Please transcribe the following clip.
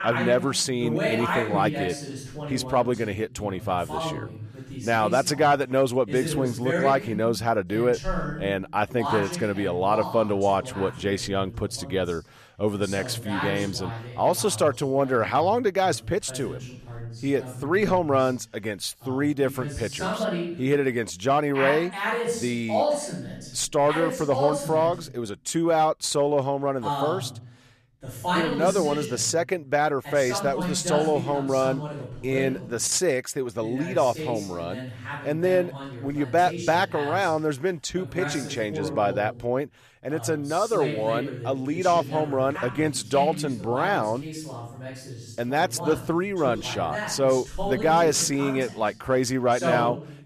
I've never seen anything like it. He's probably going to hit 25 this year. Now, that's a guy that knows what big swings look like. He knows how to do it. And I think that it's going to be a lot of fun to watch what Jace Young puts together over the next few games. And I also start to wonder how long did guys pitch to him? He hit three home runs against three different pitchers. He hit it against Johnny Ray, the starter for the Horned Frogs. It was a two out solo home run in the first. He had another one as the second batter face. That was the solo home run. In the sixth, it was the leadoff home run, and then when you bat back around, there's been two pitching changes by that point, and it's another one a leadoff home run against Dalton Brown, and that's the three run shot. So the guy is seeing it like crazy right now.